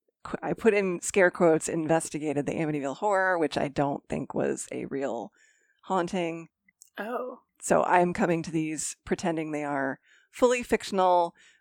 I put in scare quotes, investigated the Amityville horror, which I don't think was a real haunting. Oh. So I'm coming to these pretending they are fully fictional.